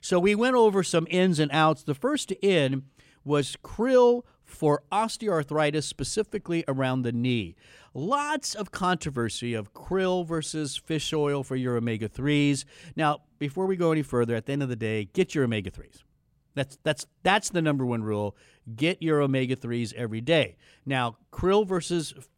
So we went over some ins and outs. The first in was Krill for osteoarthritis, specifically around the knee. Lots of controversy of krill versus fish oil for your omega3s. Now before we go any further, at the end of the day, get your omega3s. That's, that's, that's the number one rule. Get your omega-3s every day. Now krill versus